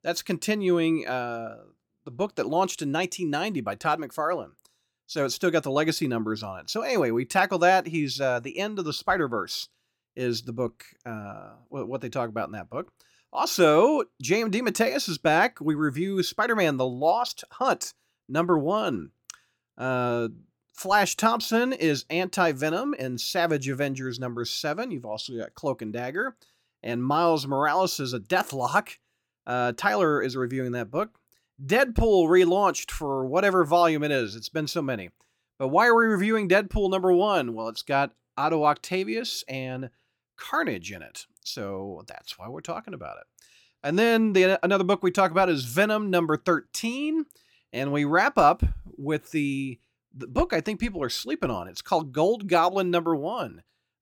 that's continuing uh, the book that launched in 1990 by todd mcfarlane so it's still got the legacy numbers on it. So anyway, we tackle that. He's uh, the end of the Spider Verse, is the book. Uh, what they talk about in that book. Also, JMD Mateus is back. We review Spider Man: The Lost Hunt, number one. Uh, Flash Thompson is Anti Venom in Savage Avengers number seven. You've also got Cloak and Dagger, and Miles Morales is a Deathlock. Uh, Tyler is reviewing that book deadpool relaunched for whatever volume it is it's been so many but why are we reviewing deadpool number one well it's got otto octavius and carnage in it so that's why we're talking about it and then the another book we talk about is venom number 13 and we wrap up with the, the book i think people are sleeping on it's called gold goblin number